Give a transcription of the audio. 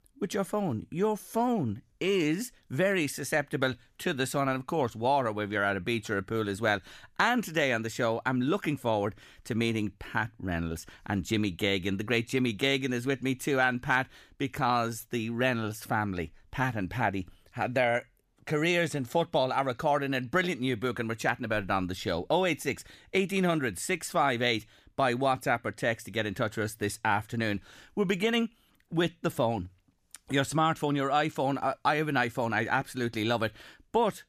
with your phone your phone is very susceptible to the sun and, of course, water, whether you're at a beach or a pool as well. And today on the show, I'm looking forward to meeting Pat Reynolds and Jimmy Gagan. The great Jimmy Gagan is with me too, and Pat, because the Reynolds family, Pat and Paddy, had their careers in football are recorded in a brilliant new book, and we're chatting about it on the show. 086 1800 658 by WhatsApp or text to get in touch with us this afternoon. We're beginning with the phone. Your smartphone, your iPhone. I have an iPhone. I absolutely love it. But